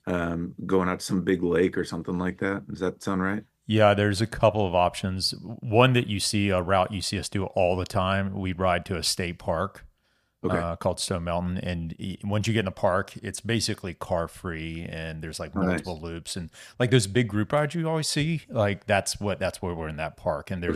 going out to some big lake or something like that. Does that sound right? Yeah, there's a couple of options. One that you see a route you see us do all the time. We ride to a state park okay. uh, called Stone Mountain, and once you get in the park, it's basically car free, and there's like oh, multiple nice. loops. And like those big group rides you always see, like that's what that's where we're in that park. And